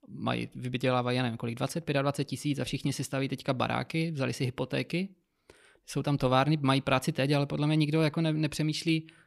mají, já nevím, kolik, 20, 25 tisíc a všichni si staví teďka baráky, vzali si hypotéky, jsou tam továrny, mají práci teď, ale podle mě nikdo jako nepřemýšlí,